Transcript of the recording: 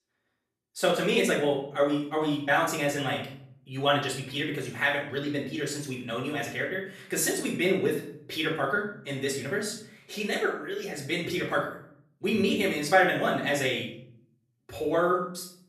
So to me, it's like, well, are we are we balancing as in like. You want to just be Peter because you haven't really been Peter since we've known you as a character. Because since we've been with Peter Parker in this universe, he never really has been Peter Parker. We mm-hmm. meet him in Spider Man 1 as a poor